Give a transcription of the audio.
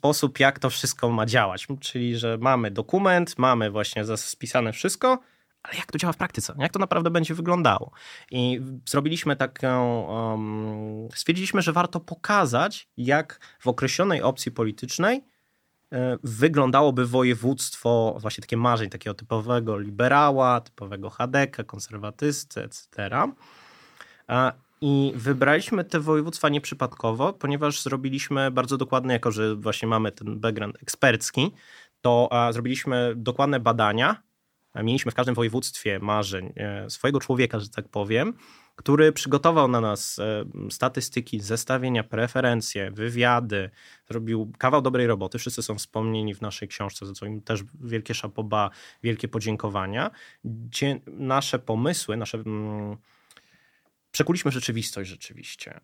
jak to wszystko ma działać. Czyli, że mamy dokument, mamy właśnie spisane wszystko, ale jak to działa w praktyce? Jak to naprawdę będzie wyglądało? I zrobiliśmy taką... Um, stwierdziliśmy, że warto pokazać, jak w określonej opcji politycznej y, wyglądałoby województwo właśnie takie marzeń, takiego typowego liberała, typowego HDK, konserwatysty, etc., A, i wybraliśmy te województwa nieprzypadkowo, ponieważ zrobiliśmy bardzo dokładne, jako że właśnie mamy ten background ekspercki, to a, zrobiliśmy dokładne badania. Mieliśmy w każdym województwie marzeń swojego człowieka, że tak powiem, który przygotował na nas statystyki, zestawienia, preferencje, wywiady. Zrobił kawał dobrej roboty. Wszyscy są wspomnieni w naszej książce, za co im też wielkie szapoba, wielkie podziękowania. Nasze pomysły, nasze... Mm, Przekuliśmy w rzeczywistość rzeczywiście.